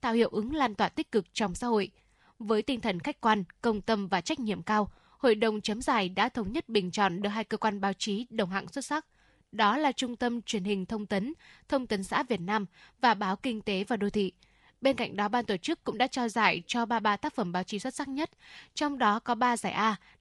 tạo hiệu ứng lan tỏa tích cực trong xã hội. Với tinh thần khách quan, công tâm và trách nhiệm cao, Hội đồng chấm giải đã thống nhất bình chọn được hai cơ quan báo chí đồng hạng xuất sắc. Đó là Trung tâm Truyền hình Thông tấn, Thông tấn xã Việt Nam và Báo Kinh tế và Đô thị. Bên cạnh đó, ban tổ chức cũng đã trao giải cho 33 tác phẩm báo chí xuất sắc nhất, trong đó có 3 giải A,